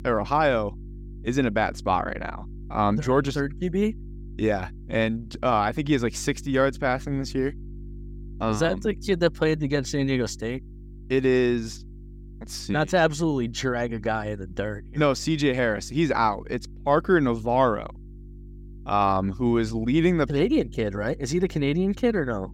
or Ohio is in a bad spot right now. Um, third Georgia's third QB. Yeah, and uh, I think he has like sixty yards passing this year. Is um, that the kid that played against San Diego State? It is. Let's see. That's absolutely drag a guy in the dirt. Here. No, CJ Harris. He's out. It's Parker Navarro, um, who is leading the Canadian p- kid. Right? Is he the Canadian kid or no?